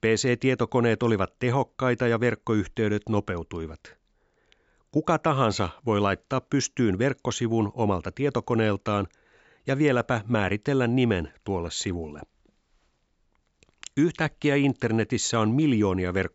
PC-tietokoneet olivat tehokkaita ja verkkoyhteydet nopeutuivat. Kuka tahansa voi laittaa pystyyn verkkosivun omalta tietokoneeltaan ja vieläpä määritellä nimen tuolle sivulle. Yhtäkkiä internetissä on miljoonia